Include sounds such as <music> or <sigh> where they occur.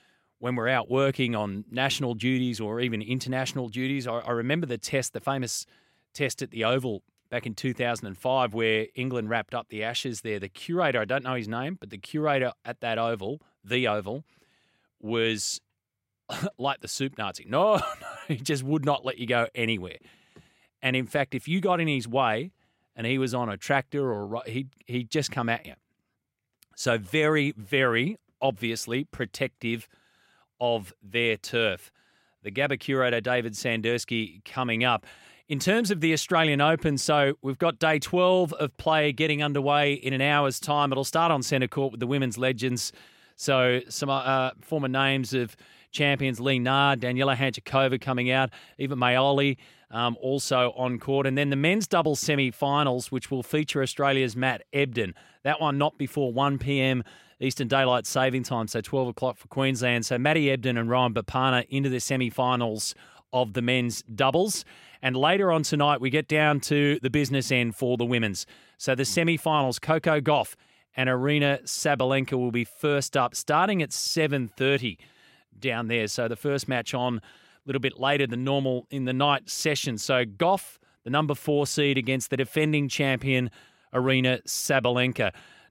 when we're out working on national duties or even international duties, I, I remember the Test, the famous Test at the Oval back in 2005 where england wrapped up the ashes there the curator i don't know his name but the curator at that oval the oval was <laughs> like the soup nazi no, no he just would not let you go anywhere and in fact if you got in his way and he was on a tractor or a ro- he'd, he'd just come at you so very very obviously protective of their turf the gaba curator david sandersky coming up in terms of the Australian Open, so we've got day 12 of play getting underway in an hour's time. It'll start on Centre Court with the women's legends, so some uh, former names of champions: Lee Nard, Daniela Hanchakova coming out, even Mayoli, um, also on court. And then the men's double semi-finals, which will feature Australia's Matt Ebden. That one not before 1 p.m. Eastern Daylight Saving Time, so 12 o'clock for Queensland. So Matty Ebden and Ryan Bapana into the semi-finals of the men's doubles and later on tonight we get down to the business end for the women's so the semi-finals coco goff and arena sabalenka will be first up starting at 7.30 down there so the first match on a little bit later than normal in the night session so goff the number four seed against the defending champion arena sabalenka